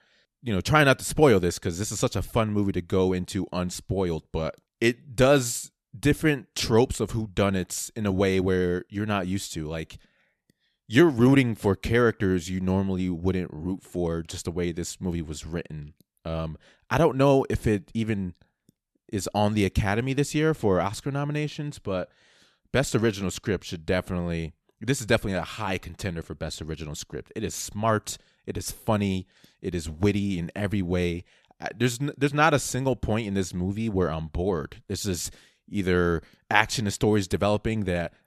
you know try not to spoil this because this is such a fun movie to go into unspoiled but it does different tropes of who done it in a way where you're not used to like you're rooting for characters you normally wouldn't root for just the way this movie was written um i don't know if it even is on the academy this year for oscar nominations but best original script should definitely this is definitely a high contender for best original script. It is smart. It is funny. It is witty in every way. There's n- there's not a single point in this movie where I'm bored. This is either action and stories developing that